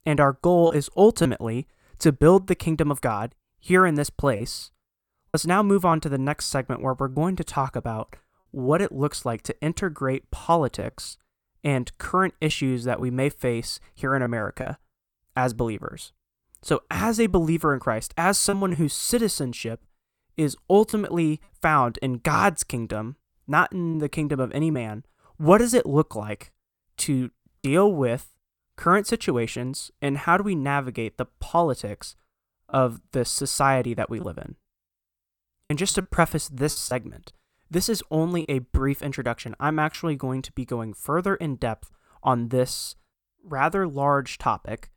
and our goal is ultimately to build the kingdom of God. Here in this place, let's now move on to the next segment where we're going to talk about what it looks like to integrate politics and current issues that we may face here in America as believers. So, as a believer in Christ, as someone whose citizenship is ultimately found in God's kingdom, not in the kingdom of any man, what does it look like to deal with current situations and how do we navigate the politics? Of the society that we live in. And just to preface this segment, this is only a brief introduction. I'm actually going to be going further in depth on this rather large topic